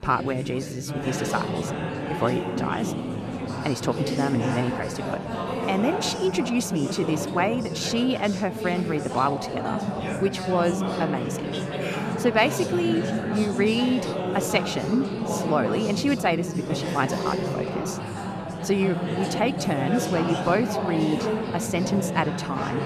part where Jesus is with his disciples and before he dies, and he's talking to them, and he, then he prays to God. And then she introduced me to this way that she and her friend read the Bible together, which was amazing. So basically, you read a section slowly, and she would say this is because she finds it hard to focus. so you you take turns where you both read a sentence at a time,